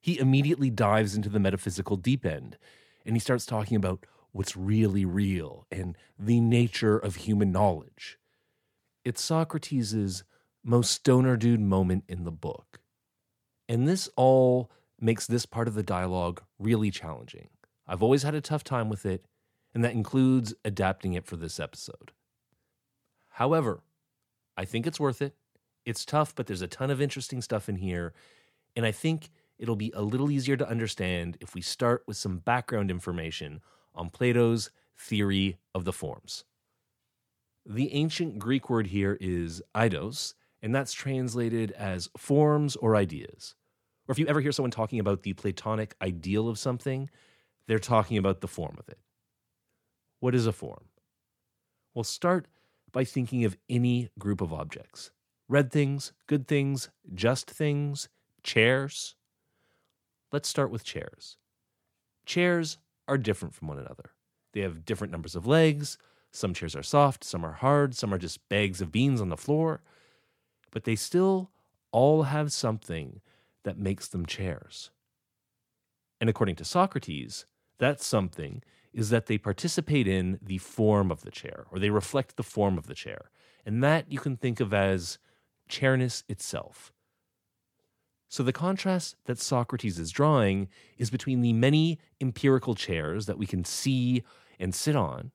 He immediately dives into the metaphysical deep end and he starts talking about what's really real and the nature of human knowledge. It's Socrates' most stoner dude moment in the book. And this all makes this part of the dialogue really challenging. I've always had a tough time with it, and that includes adapting it for this episode. However, I think it's worth it. It's tough, but there's a ton of interesting stuff in here, and I think it'll be a little easier to understand if we start with some background information on Plato's theory of the forms. The ancient Greek word here is eidos, and that's translated as forms or ideas. Or, if you ever hear someone talking about the Platonic ideal of something, they're talking about the form of it. What is a form? Well, start by thinking of any group of objects red things, good things, just things, chairs. Let's start with chairs. Chairs are different from one another. They have different numbers of legs. Some chairs are soft, some are hard, some are just bags of beans on the floor. But they still all have something. That makes them chairs. And according to Socrates, that something is that they participate in the form of the chair, or they reflect the form of the chair. And that you can think of as chairness itself. So the contrast that Socrates is drawing is between the many empirical chairs that we can see and sit on